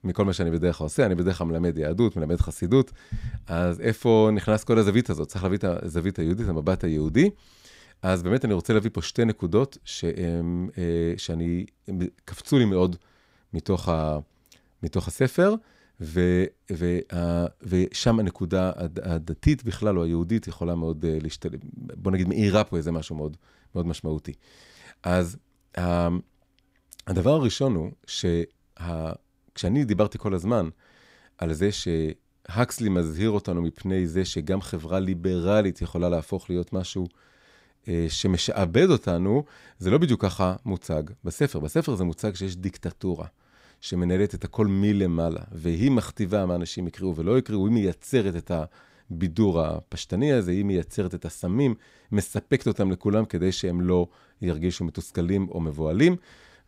מכל מה שאני בדרך כלל עושה, אני בדרך כלל מלמד יהדות, מלמד חסידות, אז איפה נכנס כל הזווית הזאת? צריך להביא את הזווית היהודית, את המבט היהודי. אז באמת אני רוצה להביא פה שתי נקודות שהם, שאני, הם קפצו לי מאוד מתוך, ה, מתוך הספר, ו, ו, ו, ושם הנקודה הדתית בכלל, או היהודית, יכולה מאוד להשתלב, בוא נגיד, מאירה פה איזה משהו מאוד, מאוד משמעותי. אז הדבר הראשון הוא שה... כשאני דיברתי כל הזמן על זה שהקסלי מזהיר אותנו מפני זה שגם חברה ליברלית יכולה להפוך להיות משהו שמשעבד אותנו, זה לא בדיוק ככה מוצג בספר. בספר זה מוצג שיש דיקטטורה שמנהלת את הכל מלמעלה, והיא מכתיבה מה אנשים יקראו ולא יקראו, היא מייצרת את הבידור הפשטני הזה, היא מייצרת את הסמים, מספקת אותם לכולם כדי שהם לא ירגישו מתוסכלים או מבוהלים.